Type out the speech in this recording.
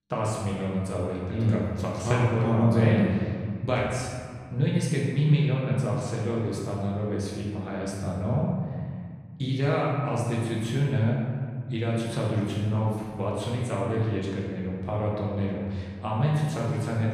10 միլիոնից ավել պետք է ծախսել, որ արեն։ Բայց նույնիսկ այդ 1 միլիոնը ծախսելով եւ ստանալով այդ ֆիլմը Հայաստանում իր ազդեցությունը իրա ցուցադրությունով 60-ից ավել երկրներում, փառատոններում ամեն ցուցադրության հետ